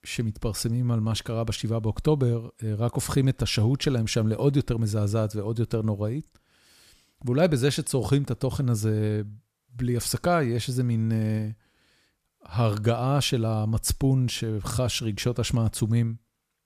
שמתפרסמים על מה שקרה ב-7 באוקטובר, רק הופכים את השהות שלהם שם לעוד יותר מזעזעת ועוד יותר נוראית. ואולי בזה שצורכים את התוכן הזה בלי הפסקה, יש איזה מין הרגעה של המצפון שחש רגשות אשמה עצומים.